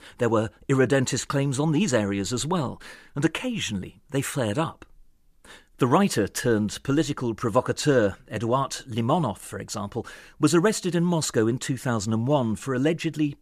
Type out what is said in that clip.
There were irredentist claims on these areas as well, and occasionally they flared up. The writer turned political provocateur Eduard Limonov, for example, was arrested in Moscow in 2001 for allegedly